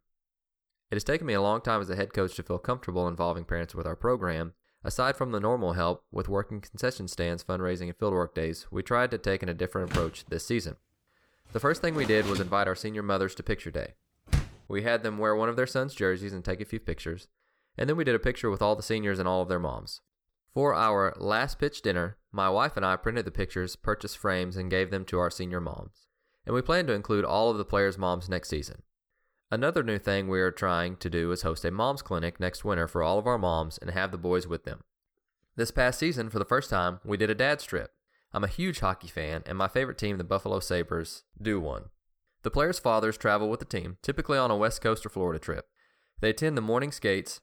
It has taken me a long time as a head coach to feel comfortable involving parents with our program, aside from the normal help with working concession stands, fundraising, and field work days. We tried to take in a different approach this season. The first thing we did was invite our senior mothers to picture day. We had them wear one of their sons' jerseys and take a few pictures, and then we did a picture with all the seniors and all of their moms. For our last pitch dinner, my wife and I printed the pictures, purchased frames, and gave them to our senior moms. And we plan to include all of the players' moms next season. Another new thing we are trying to do is host a mom's clinic next winter for all of our moms and have the boys with them. This past season, for the first time, we did a dad strip i'm a huge hockey fan and my favorite team the buffalo sabres do one. the players fathers travel with the team typically on a west coast or florida trip they attend the morning skates